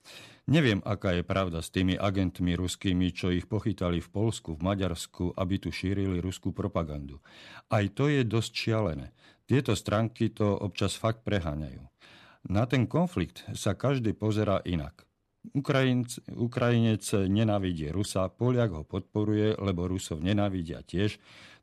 Neviem, aká je pravda s tými agentmi ruskými, čo ich pochytali v Polsku, v Maďarsku, aby tu šírili ruskú propagandu. Aj to je dosť šialené. Tieto stránky to občas fakt preháňajú. Na ten konflikt sa každý pozera inak. Ukrajinc, Ukrajinec nenávidie Rusa, Poliak ho podporuje, lebo Rusov nenávidia tiež.